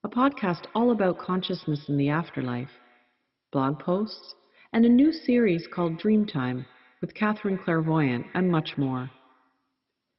a podcast all about consciousness in the afterlife, blog posts, and a new series called Dreamtime with Catherine Clairvoyant, and much more.